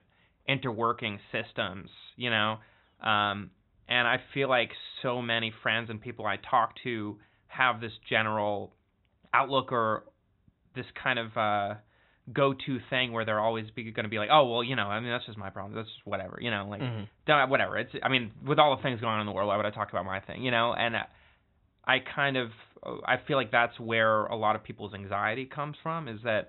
interworking systems, you know. Um, and I feel like so many friends and people I talk to have this general outlook or this kind of uh, go-to thing where they're always going to be like, "Oh, well, you know, I mean, that's just my problem. That's just whatever, you know, like mm-hmm. Don't, whatever." It's, I mean, with all the things going on in the world, why would I talk about my thing, you know? And uh, I kind of I feel like that's where a lot of people's anxiety comes from is that